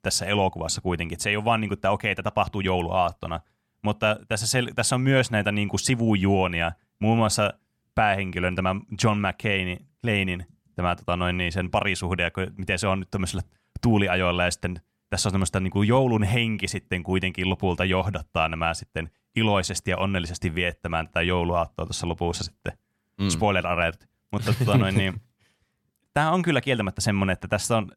tässä elokuvassa kuitenkin. Se ei ole vaan että okei, että tapahtuu jouluaattona. Mutta tässä, sel- tässä on myös näitä niin sivujuonia. Muun muassa päähenkilön, tämä John McCainin lanin tämä tota noin, niin sen parisuhde, miten se on nyt tuuliajoilla. Ja sitten tässä on niin kuin joulun henki sitten kuitenkin lopulta johdattaa nämä sitten iloisesti ja onnellisesti viettämään tämä jouluaattoa tuossa lopussa sitten. Mm. Spoiler alert. Tota niin, tämä on kyllä kieltämättä semmoinen, että tässä on